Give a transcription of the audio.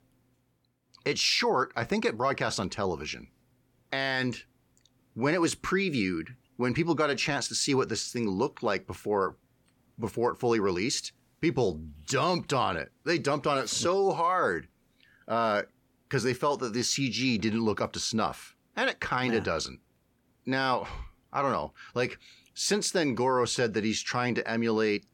It's short. I think it broadcasts on television, and when it was previewed, when people got a chance to see what this thing looked like before, before it fully released, people dumped on it. They dumped on it so hard. Uh, because they felt that the CG didn't look up to snuff and it kind of yeah. doesn't now. I don't know. Like since then, Goro said that he's trying to emulate